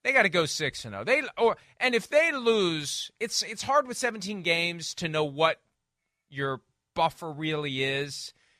they got to go 6 and 0 and if they lose it's it's hard with 17 games to know what your buffer really is